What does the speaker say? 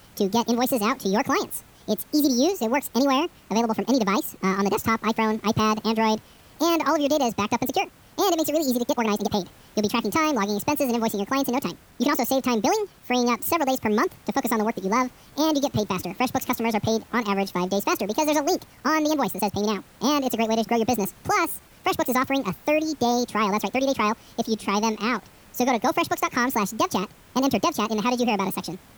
to get invoices out to your clients. It's easy to use. It works anywhere, available from any device uh, on the desktop, iPhone, iPad, Android, and all of your data is backed up and secure. And it makes it really easy to get organized and get paid. You'll be tracking time, logging expenses, and invoicing your clients in no time. You can also save time billing, freeing up several days per month to focus on the work that you love, and you get paid faster. FreshBooks customers are paid on average five days faster because there's a link. On the invoice that says pay me now. And it's a great way to grow your business. Plus, FreshBooks is offering a 30 day trial. That's right, 30 day trial if you try them out. So go to GoFreshbooks.com slash dev and enter dev chat in the how did you hear about us section.